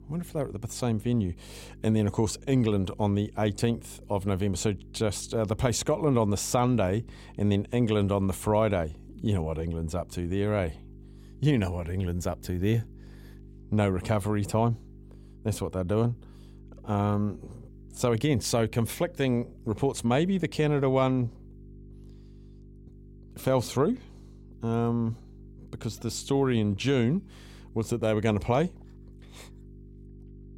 I wonder if they're at the same venue, and then of course England on the 18th of November. So just uh, they play Scotland on the Sunday, and then England on the Friday. You know what England's up to there, eh? You know what England's up to there? No recovery time. That's what they're doing. Um, so again, so conflicting reports. Maybe the Canada one fell through um, because the story in June was that they were going to play,